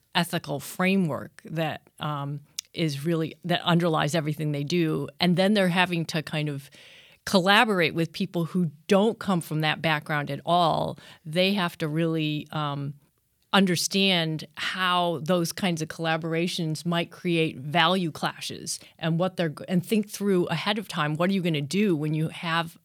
ethical framework that um, is really that underlies everything they do, and then they're having to kind of collaborate with people who don't come from that background at all they have to really um, understand how those kinds of collaborations might create value clashes and what they're and think through ahead of time what are you going to do when you have